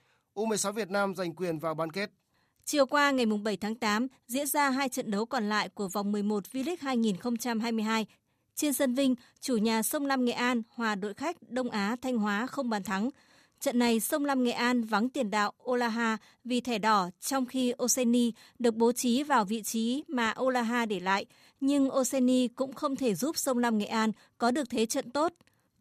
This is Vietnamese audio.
U16 Việt Nam giành quyền vào bán kết. Chiều qua ngày 7 tháng 8, diễn ra hai trận đấu còn lại của vòng 11 V-League 2022. Trên sân Vinh, chủ nhà Sông Lam Nghệ An hòa đội khách Đông Á Thanh Hóa không bàn thắng. Trận này Sông Lam Nghệ An vắng tiền đạo Olaha vì thẻ đỏ trong khi Oseni được bố trí vào vị trí mà Olaha để lại. Nhưng Oseni cũng không thể giúp Sông Lam Nghệ An có được thế trận tốt.